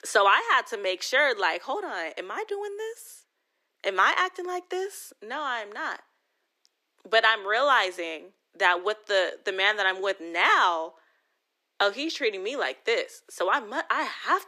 So I had to make sure, like, hold on, am I doing this? Am I acting like this? No, I'm not, but I'm realizing that with the the man that I'm with now, oh, he's treating me like this, so i mu- I have